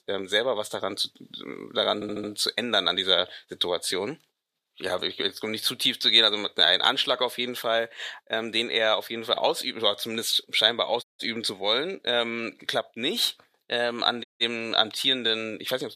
ähm, selber was daran zu, daran zu ändern an dieser Situation. Ja, jetzt, um nicht zu tief zu gehen, also ein Anschlag auf jeden Fall, ähm, den er auf jeden Fall ausüben soll, zumindest scheinbar ausüben zu wollen, ähm, klappt nicht. Ähm, an dem amtierenden, ich weiß nicht,